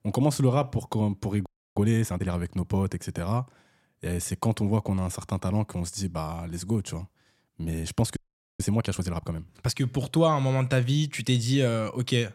on commence le rap pour, pour rigoler, c'est un délire avec nos potes, etc. Et c'est quand on voit qu'on a un certain talent qu'on se dit, bah, let's go, tu vois. Mais je pense que c'est moi qui a choisi le rap quand même. Parce que pour toi, à un moment de ta vie, tu t'es dit, euh, ok,